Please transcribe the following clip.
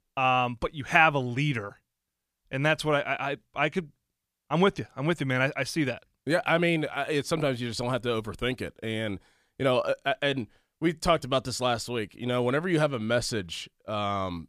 Um, but you have a leader, and that's what I, I I could. I'm with you. I'm with you, man. I, I see that. Yeah, I mean, it's sometimes you just don't have to overthink it. And, you know, and we talked about this last week. You know, whenever you have a message um,